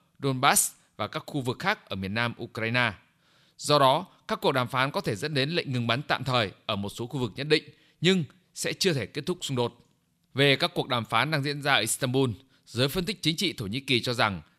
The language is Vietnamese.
Donbass và các khu vực khác ở miền nam Ukraine. Do đó, các cuộc đàm phán có thể dẫn đến lệnh ngừng bắn tạm thời ở một số khu vực nhất định, nhưng sẽ chưa thể kết thúc xung đột. Về các cuộc đàm phán đang diễn ra ở Istanbul, giới phân tích chính trị Thổ Nhĩ Kỳ cho rằng